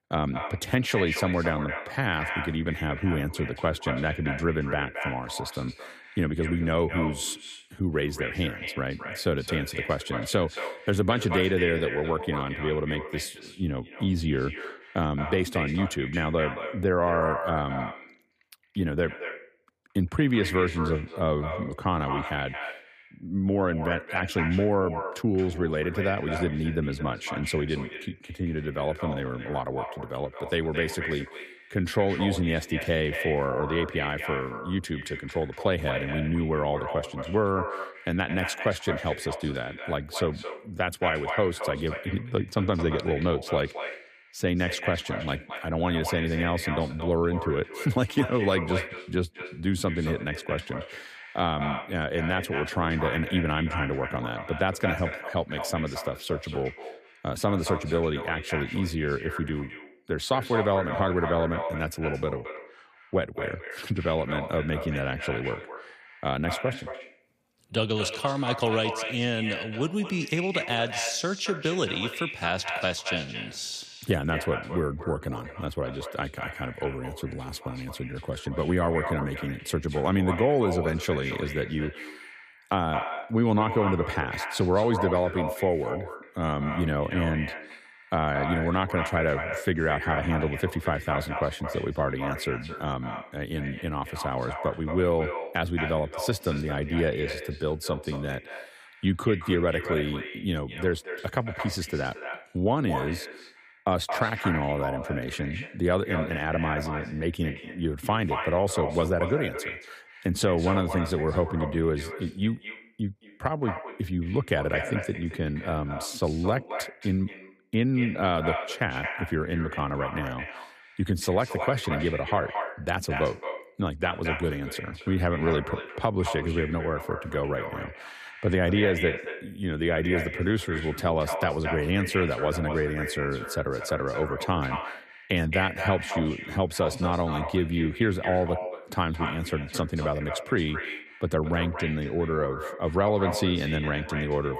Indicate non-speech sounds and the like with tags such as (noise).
potentially somewhere down the path we could even have who answered the question that could be driven back from our system you know because we know who 's who raised their hands right so to, to answer the question and so there's a bunch of data there that we're working on to be able to make this you know easier um, based on youtube now the, there are um, you know there in previous versions of okana of we had more inve- actually more tools related to that we just didn't need them as much and so we didn't keep, continue to develop them and they were a lot of work to develop but they were basically control using the SDK for or the API for YouTube to control the playhead and we knew where all the questions were and that next question helps us do that like so that's why with hosts I give sometimes they get little notes like say next question like I don't want you to say anything else and don't blur into it (laughs) like you know like just just do something to hit next question um, yeah, and that's what we're trying to and even I'm trying to work on that but that's going to help help make some of the stuff searchable uh, some of the searchability actually easier if we do there's software development, hardware development, and that's a little bit of wetware (laughs) development of making that actually work. Uh, next question: Douglas Carmichael writes, "In would we be able to add searchability for past questions?" Yeah, and that's what we're working on. That's what I just—I I kind of over answered the last one and answered your question, but we are working on making it searchable. I mean, the goal is eventually is that you—we uh, will not go into the past. So we're always developing forward. Um, you know, and. Uh, you know we're not going to try to figure out how to handle the 55,000 questions that we've already answered um, in in office hours but we will as we develop the system the idea is to build something that you could theoretically you know there's a couple pieces to that one is us tracking all of that information the other and, and atomizing it and making it you would find it but also was that a good answer and so one of the things that we're hoping to do is it, you you probably if you look at it I think that you can um, select in, in uh, the chat if you're in Makana right now you can select the question and give it a heart that's a vote like that was a good answer we haven't really p- published it because we have nowhere for it to go right now but the idea is that you know the idea is the producers will tell us that was a great answer that wasn't a great answer et cetera et cetera over time and that helps you helps us not only give you here's all the times we answered something about the mix pre but they're ranked in the order of of relevancy and then ranked in the order